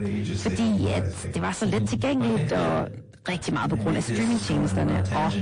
fordi at det var så let tilgængeligt og rigtig meget på grund af streamingtjenesterne og